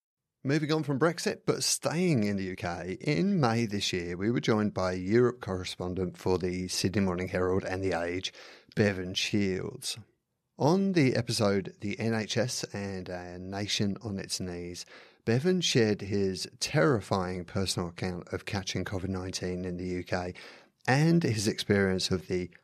Moving on from Brexit, but staying in the UK, in May this year, we were joined by a Europe correspondent for the Sydney Morning Herald and The Age. Bevan Shields. On the episode The NHS and A Nation on Its Knees, Bevan shared his terrifying personal account of catching COVID 19 in the UK and his experience of the